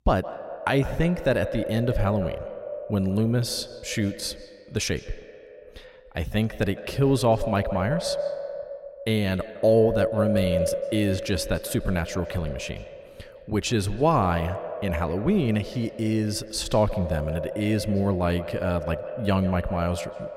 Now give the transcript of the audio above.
But I think that at the end of Halloween, when Loomis shoots the shape, I think that it kills off Mike Myers. And all that remains is just that supernatural killing machine, which is why in Halloween he is stalking them, and it is more like uh, like young Mike Myers,